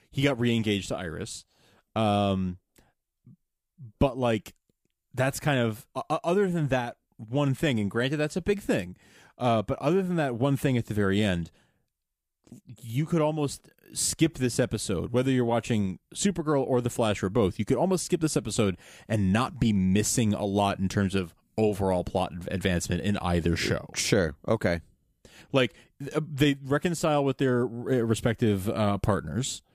he got reengaged to Iris. Um, but, like that's kind of other than that one thing and granted that's a big thing uh, but other than that one thing at the very end you could almost skip this episode whether you're watching supergirl or the flash or both you could almost skip this episode and not be missing a lot in terms of overall plot advancement in either show sure okay like they reconcile with their respective uh, partners